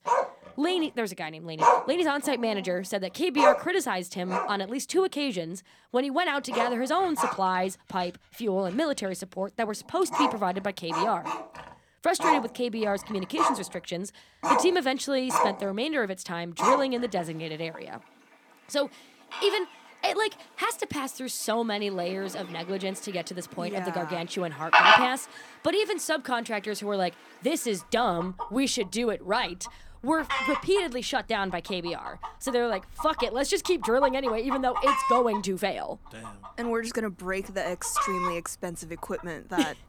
Laney, there's a guy named Laney, Laney's on site manager said that KBR criticized him on at least two occasions when he went out to gather his own supplies, pipe, fuel, and military support that were supposed to be provided by KBR. Frustrated with KBR's communications restrictions, the team eventually spent the remainder of its time drilling in the designated area. So even it like has to pass through so many layers of negligence to get to this point yeah. of the gargantuan heart bypass but even subcontractors who were like this is dumb we should do it right were repeatedly shut down by kbr so they're like fuck it let's just keep drilling anyway even though it's going to fail Damn. and we're just going to break the extremely expensive equipment that